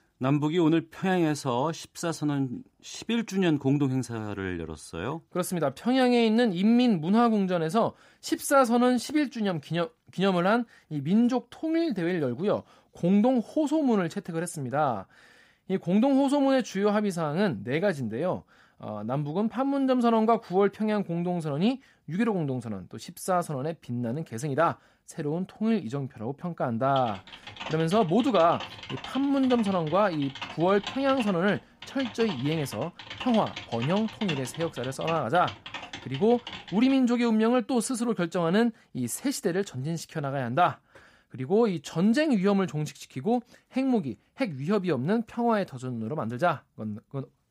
남북이 오늘 평양에서 14선언 11주년 공동행사를 열었어요. 그렇습니다. 평양에 있는 인민문화공전에서 14선언 11주년 기념 을한이 민족 통일 대회를 열고요. 공동 호소문을 채택을 했습니다. 이 공동 호소문의 주요 합의 사항은 네 가지인데요. 어, 남북은 판문점 선언과 9월 평양 공동선언이 6.15 공동선언 또1 4선언의 빛나는 계승이다. 새로운 통일 이정표라고 평가한다. 그러면서 모두가 이 판문점 선언과 이 9월 평양 선언을 철저히 이행해서 평화, 번영, 통일의 새 역사를 써나가자. 그리고 우리 민족의 운명을 또 스스로 결정하는 이새 시대를 전진시켜 나가야 한다. 그리고 이 전쟁 위험을 종식시키고 핵무기, 핵위협이 없는 평화의 더전으로 만들자. 그건, 그건